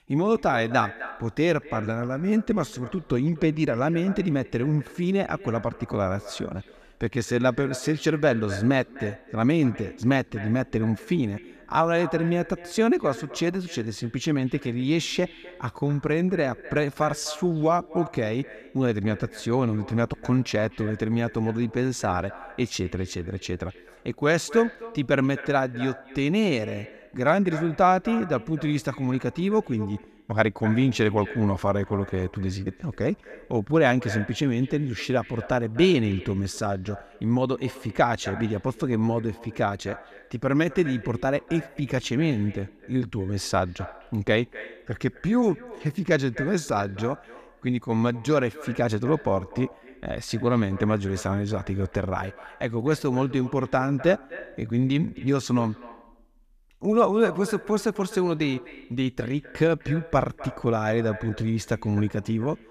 in modo tale da poter parlare alla mente ma soprattutto impedire alla mente di mettere un fine a quella particolare azione perché se, la, se il cervello smette la mente smette di mettere un fine a una determinata azione cosa succede? succede semplicemente che riesce a comprendere a pre- far sua ok una determinata azione un determinato concetto un determinato modo di pensare eccetera eccetera eccetera e questo ti permetterà di ottenere grandi risultati dal punto di vista comunicativo, quindi magari convincere qualcuno a fare quello che tu desideri, ok? Oppure anche semplicemente riuscire a portare bene il tuo messaggio in modo efficace. Vedi, a posto che in modo efficace ti permette di portare efficacemente il tuo messaggio, ok? Perché più efficace il tuo messaggio, quindi con maggiore efficacia te lo porti, eh, sicuramente maggiori saranno i risultati che otterrai. Ecco, questo è molto importante e quindi io sono uno, uno, questo, questo è forse uno dei, dei trick più particolari dal punto di vista comunicativo